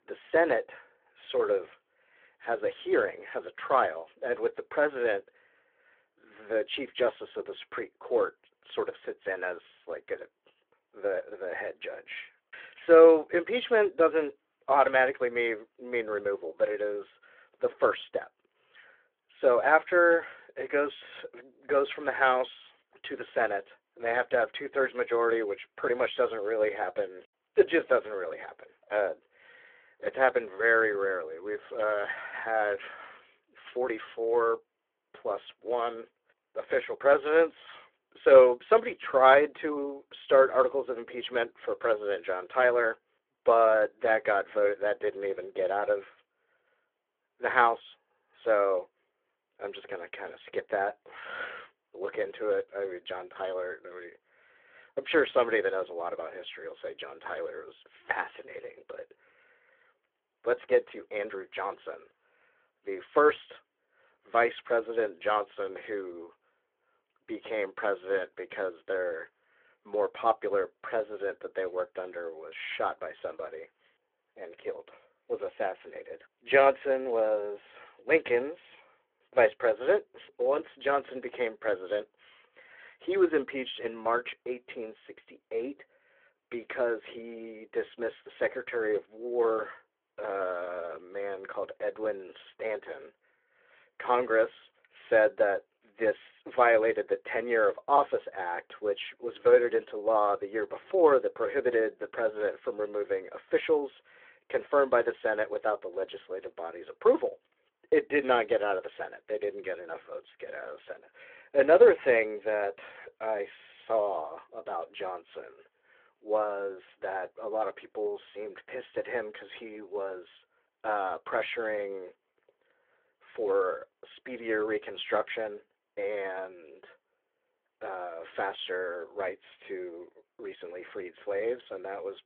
the senate sort of has a hearing, has a trial, and with the president, the chief justice of the Supreme Court sort of sits in as like a, the the head judge. So impeachment doesn't automatically mean removal, but it is the first step. So after it goes goes from the House to the Senate, and they have to have two thirds majority, which pretty much doesn't really happen. It just doesn't really happen. Uh, it's happened very rarely. We've uh, had 44 plus one official presidents. So somebody tried to start articles of impeachment for President John Tyler, but that got voted. That didn't even get out of the House. So I'm just going to kind of skip that, look into it. I mean, John Tyler. Nobody- I'm sure somebody that knows a lot about history will say John Tyler is fascinating, but. Let's get to Andrew Johnson, the first vice president Johnson who became president because their more popular president that they worked under was shot by somebody and killed, was assassinated. Johnson was Lincoln's vice president. Once Johnson became president, he was impeached in March 1868 because he dismissed the Secretary of War. A uh, man called Edwin Stanton. Congress said that this violated the Tenure of Office Act, which was voted into law the year before that prohibited the president from removing officials confirmed by the Senate without the legislative body's approval. It did not get out of the Senate. They didn't get enough votes to get out of the Senate. Another thing that I saw about Johnson was that a lot of people seemed pissed at him because he was uh, pressuring for speedier reconstruction and uh, faster rights to recently freed slaves and that was